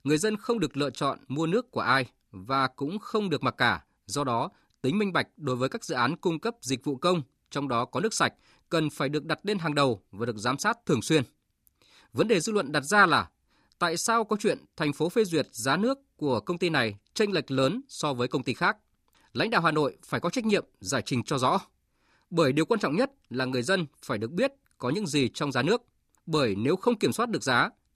người dân không được lựa chọn mua nước của ai và cũng không được mặc cả. Do đó, tính minh bạch đối với các dự án cung cấp dịch vụ công, trong đó có nước sạch cần phải được đặt lên hàng đầu và được giám sát thường xuyên. Vấn đề dư luận đặt ra là tại sao có chuyện thành phố phê duyệt giá nước của công ty này chênh lệch lớn so với công ty khác. Lãnh đạo Hà Nội phải có trách nhiệm giải trình cho rõ. Bởi điều quan trọng nhất là người dân phải được biết có những gì trong giá nước. Bởi nếu không kiểm soát được giá,